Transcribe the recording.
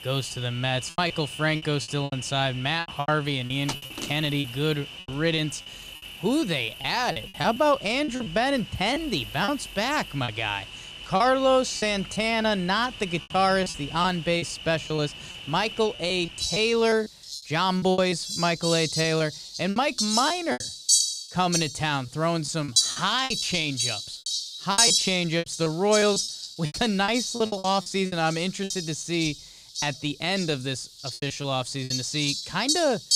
goes to the Mets. Michael Franco still inside. Matt Harvey and Ian Kennedy, good riddance. Who they added? How about Andrew Benintendi? Bounce back, my guy. Carlos Santana, not the guitarist, the on base specialist. Michael A. Taylor, John Boys, Michael A. Taylor, and Mike Miner coming to town, throwing some high change ups. High change ups. The Royals. With a nice little offseason. I'm interested to see at the end of this official offseason to see kind of